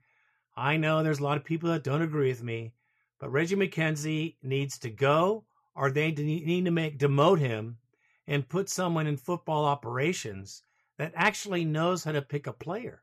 I know there's a lot of people that don't agree with me, but Reggie McKenzie needs to go or they need to make demote him. And put someone in football operations that actually knows how to pick a player.